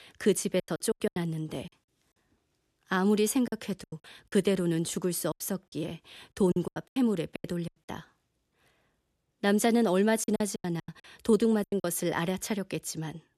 그 집에서 쫓겨났는데. 아무리 생각해도 그대로는 죽을 수 없었기에 돈과 폐물에 빼돌렸다. 남자는 얼마 지나지 않아 도둑 맞은 것을 알아차렸겠지만